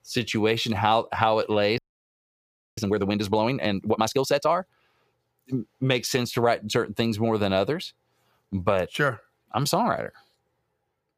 the situation, how how it lays and where the wind is blowing, and what my skill sets are, makes sense to write certain things more than others. But sure, I'm a songwriter.